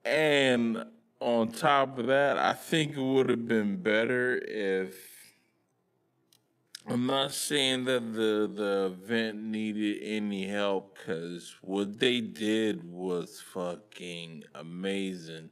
And on top of that, I think it would have been better if. I'm not saying that the the event needed any help because what they did was fucking amazing.